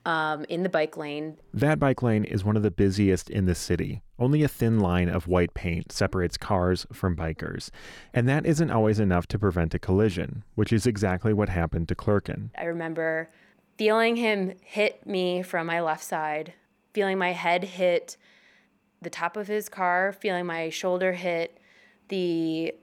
Um, in the bike lane. That bike lane is one of the busiest in the city. Only a thin line of white paint separates cars from bikers. And that isn't always enough to prevent a collision, which is exactly what happened to Clerken. I remember feeling him hit me from my left side, feeling my head hit the top of his car, feeling my shoulder hit the